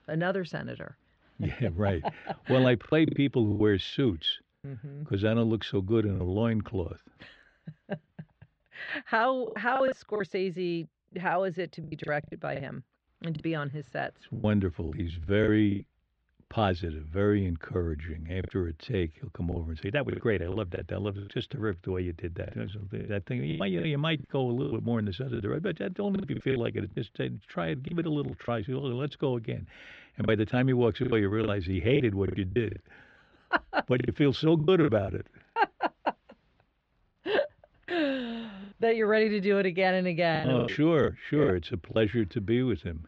Another senator. Yeah, right. well, I play people who wear suits because mm-hmm. I don't look so good in a loincloth. how, how is Scorsese, how is it to be directed by him and to be on his sets? It's wonderful. He's very. Positive, very encouraging. After a take, he'll come over and say, that was great. I loved that. I loved it. just terrific the way you did that. That thing. You might, you, know, you might go a little bit more in this other direction, but only if you feel like it. Just try it. Give it a little try. Say, oh, let's go again. And by the time he walks away, you realize he hated what you did. but you feel so good about it. that you're ready to do it again and again. Oh, sure, way. sure. Yeah. It's a pleasure to be with him.